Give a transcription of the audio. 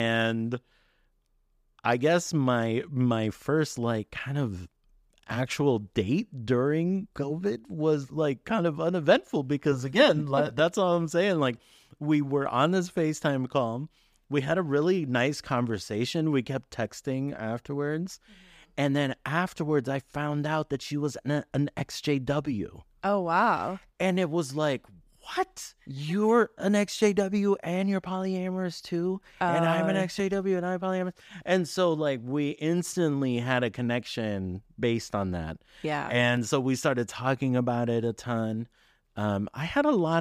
I guess my my first like kind of actual date during covid was like kind of uneventful because again that's all I'm saying like we were on this FaceTime call we had a really nice conversation we kept texting afterwards mm-hmm. and then afterwards I found out that she was an, an XJW Oh wow and it was like what? You're an XJW and you're polyamorous too. Uh, and I'm an XJW and I'm polyamorous. And so, like, we instantly had a connection based on that. Yeah. And so we started talking about it a ton. Um, I had a